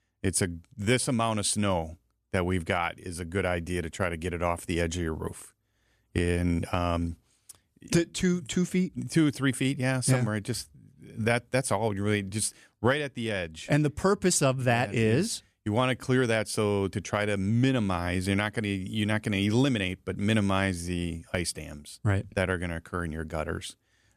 it's a this amount of snow that we've got is a good idea to try to get it off the edge of your roof. In um, two, two two feet, two three feet, yeah, somewhere yeah. just that that's all You really just right at the edge. And the purpose of that yeah, is you want to clear that so to try to minimize you're not going to you're not going to eliminate but minimize the ice dams right. that are going to occur in your gutters.